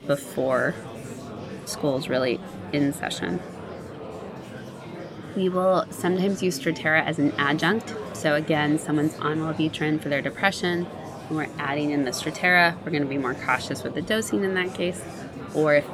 before schools really in session we will sometimes use stratera as an adjunct so again someone's on wellbutrin for their depression and we're adding in the stratera we're going to be more cautious with the dosing in that case or if